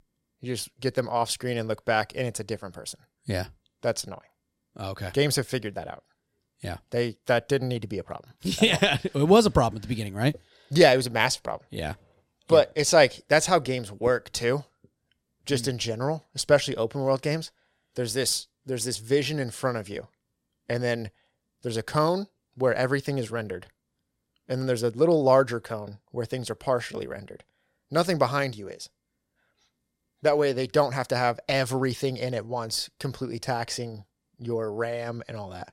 you just get them off screen and look back and it's a different person. Yeah. That's annoying. Okay. Games have figured that out. Yeah. They that didn't need to be a problem. Yeah. it was a problem at the beginning, right? Yeah. It was a massive problem. Yeah. But it's like that's how games work too. Just mm-hmm. in general, especially open world games, there's this there's this vision in front of you. And then there's a cone where everything is rendered. And then there's a little larger cone where things are partially rendered. Nothing behind you is. That way they don't have to have everything in at once completely taxing your RAM and all that.